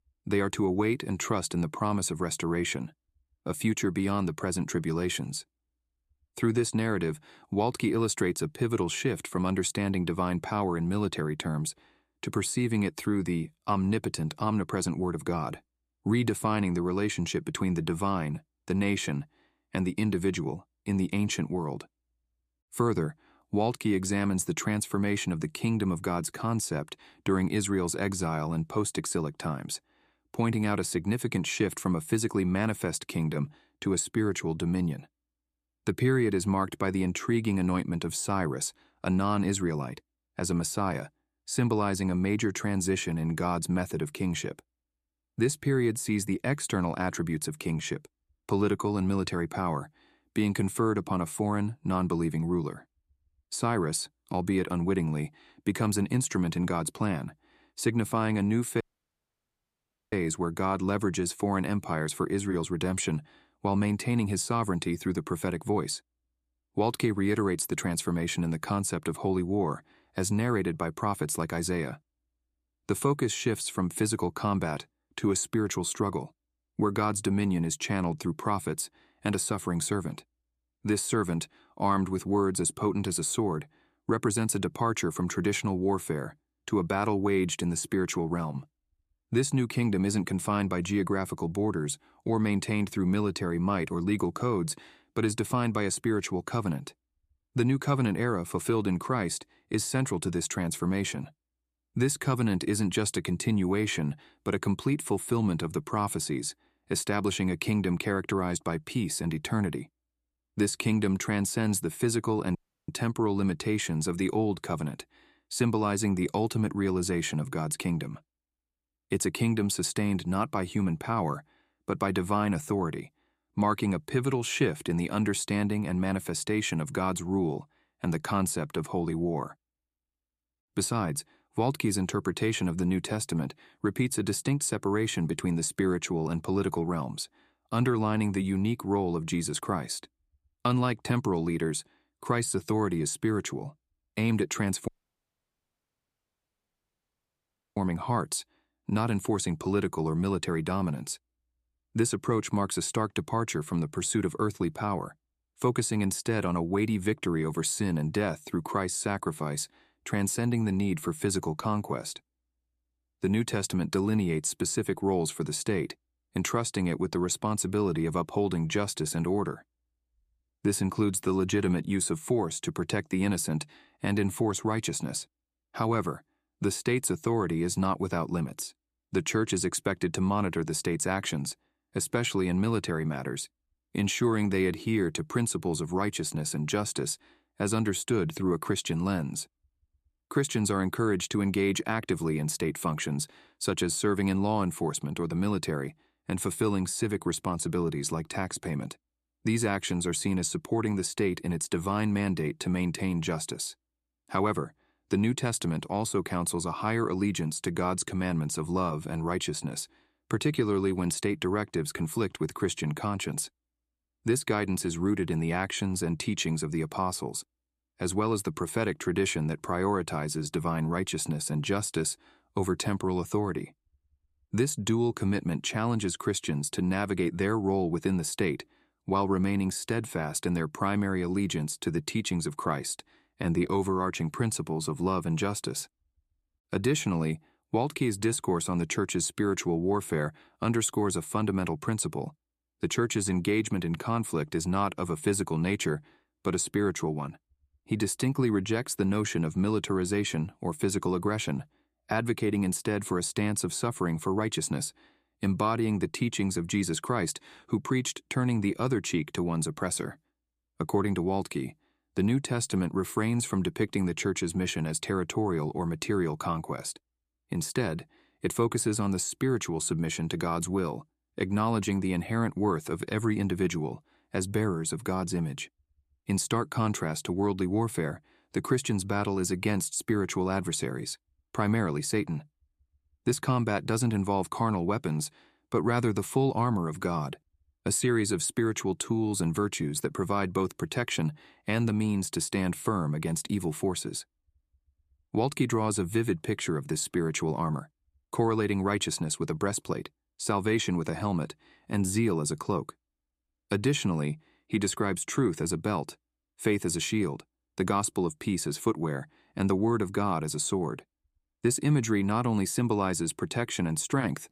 They are to await and trust in the promise of restoration, a future beyond the present tribulations. Through this narrative, Waltke illustrates a pivotal shift from understanding divine power in military terms to perceiving it through the omnipotent, omnipresent Word of God, redefining the relationship between the divine, the nation, and the individual in the ancient world. Further, Waltke examines the transformation of the kingdom of God's concept during Israel's exile and post exilic times, pointing out a significant shift from a physically manifest kingdom to a spiritual dominion. The period is marked by the intriguing anointment of Cyrus, a non Israelite, as a Messiah, symbolizing a major transition in God's method of kingship. This period sees the external attributes of kingship, political and military power, being conferred upon a foreign, non believing ruler. Cyrus, albeit unwittingly, becomes an instrument in God's plan, signifying a new phase where God leverages foreign empires for Israel's redemption while maintaining his sovereignty through the prophetic voice. Waltke reiterates the transformation in the concept of holy war as narrated by prophets like Isaiah. The focus shifts from physical combat to a spiritual struggle, where God's dominion is channeled through prophets and a suffering servant. This servant, armed with words as potent as a sword, represents a departure from traditional warfare to a battle waged in the spiritual realm. This new kingdom isn't confined by geographical borders or maintained through military might or legal codes, but is defined by a spiritual covenant. The new covenant era, fulfilled in Christ, is central to this transformation. This covenant isn't just a continuation, but a complete fulfillment of the prophecies, establishing a kingdom characterized by peace and eternity. This kingdom transcends the physical and temporal limitations of the old covenant, symbolizing the ultimate realization of God's kingdom. It's a kingdom sustained not by human power, but by divine authority, marking a pivotal shift in the understanding and manifestation of God's rule and the concept of holy war. Besides, Waltke's interpretation of the New Testament repeats a distinct separation between the spiritual and political realms, underlining the unique role of Jesus Christ. Unlike temporal leaders, Christ's authority is spiritual, aimed at transforming hearts, not enforcing political or military dominance. This approach marks a stark departure from the pursuit of earthly power, focusing instead on a weighty victory over sin and death through Christ's sacrifice, transcending the need for physical conquest. The New Testament delineates specific roles for the state, entrusting it with the responsibility of upholding justice and order. This includes the legitimate use of force to protect the innocent and enforce righteousness. However, the state's authority is not without limits. The church is expected to monitor the state's actions. Especially in military matters, ensuring they adhere to principles of righteousness and justice as understood through a Christian lens. Christians are encouraged to engage actively in state functions, such as serving in law enforcement or the military, and fulfilling civic responsibilities like tax payment. These actions are seen as supporting the state in its divine mandate to maintain justice. However, the New Testament also counsels a higher allegiance to God's commandments of love and righteousness. Particularly when state directives conflict with Christian conscience. This guidance is rooted in the actions and teachings of the apostles, as well as the prophetic tradition that prioritizes divine righteousness and justice over temporal authority. This dual commitment challenges Christians to navigate their role within the state while remaining steadfast in their primary allegiance to the teachings of Christ and the overarching principles of love and justice. Additionally, Waltke's discourse on the Church's spiritual warfare underscores a fundamental principle. The Church's engagement in conflict is not of a physical nature, but a spiritual one. He distinctly rejects the notion of militarization or physical aggression, advocating instead for a stance of suffering for righteousness, embodying the teachings of Jesus Christ, who preached turning the other cheek to one's oppressor. According to Waltke, the New Testament refrains from depicting the Church's mission as territorial or material conquest. Instead, it focuses on the spiritual submission to God's will, acknowledging the inherent worth of every individual as bearers of God's image. In stark contrast to worldly warfare, the Christian's battle is against spiritual adversaries, primarily Satan. This combat doesn't involve carnal weapons, but rather the full armor of God, a series of spiritual tools and virtues that provide both protection and the means to stand firm against evil forces. Waltke draws a vivid picture of this spiritual armor, correlating righteousness with a breastplate, salvation with a helmet, and zeal as a cloak. Additionally, he describes truth as a belt, faith as a shield, the gospel of peace as footwear, and the word of God as a sword. This imagery not only symbolizes protection and strength,